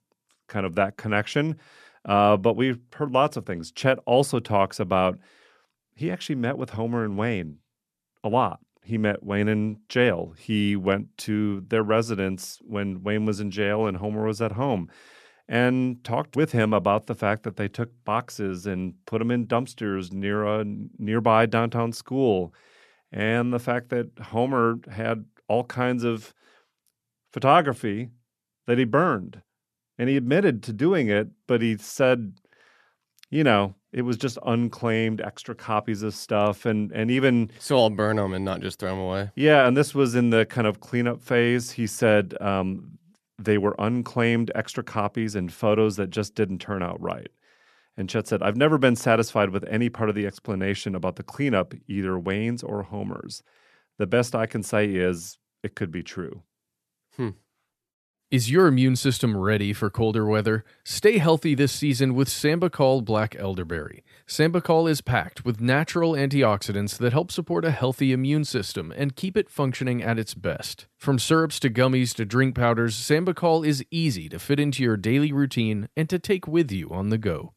kind of that connection. Uh, but we've heard lots of things. Chet also talks about he actually met with Homer and Wayne a lot. He met Wayne in jail, he went to their residence when Wayne was in jail and Homer was at home. And talked with him about the fact that they took boxes and put them in dumpsters near a nearby downtown school. And the fact that Homer had all kinds of photography that he burned and he admitted to doing it, but he said, you know, it was just unclaimed extra copies of stuff. And, and even so, I'll burn them and not just throw them away. Yeah. And this was in the kind of cleanup phase. He said, um, they were unclaimed extra copies and photos that just didn't turn out right. And Chet said, I've never been satisfied with any part of the explanation about the cleanup, either Wayne's or Homer's. The best I can say is, it could be true. Hmm. Is your immune system ready for colder weather? Stay healthy this season with Sambacol Black Elderberry. Sambacol is packed with natural antioxidants that help support a healthy immune system and keep it functioning at its best. From syrups to gummies to drink powders, Sambacol is easy to fit into your daily routine and to take with you on the go.